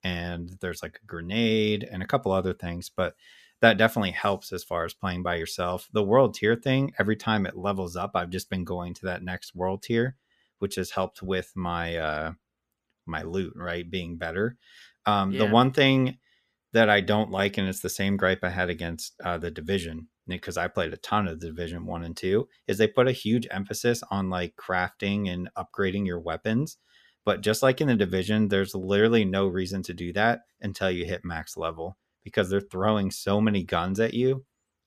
and there's like a grenade and a couple other things but that definitely helps as far as playing by yourself the world tier thing every time it levels up i've just been going to that next world tier which has helped with my uh my loot right being better um, yeah. The one thing that I don't like, and it's the same gripe I had against uh, the division, because I played a ton of the Division One and Two, is they put a huge emphasis on like crafting and upgrading your weapons. But just like in the division, there's literally no reason to do that until you hit max level because they're throwing so many guns at you.